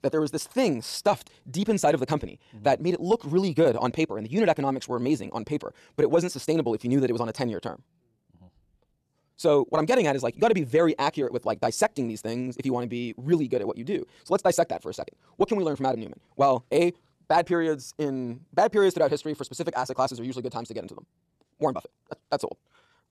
that there was this thing stuffed deep inside of the company mm-hmm. that made it look really good on paper. And the unit economics were amazing on paper, but it wasn't sustainable if you knew that it was on a 10 year term. So what I'm getting at is like you got to be very accurate with like dissecting these things if you want to be really good at what you do. So let's dissect that for a second. What can we learn from Adam Newman? Well, a bad periods in bad periods throughout history for specific asset classes are usually good times to get into them. Warren Buffett. That's, that's old.